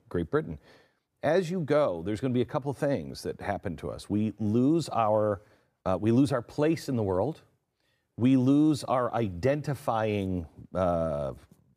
Great Britain as you go there 's going to be a couple things that happen to us we lose our, uh, we lose our place in the world we lose our identifying uh,